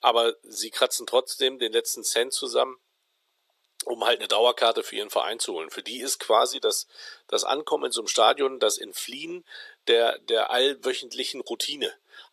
aber sie kratzen trotzdem den letzten Cent zusammen um halt eine Dauerkarte für ihren Verein zu holen. Für die ist quasi das, das Ankommen zum so einem Stadion, das Entfliehen der der allwöchentlichen Routine,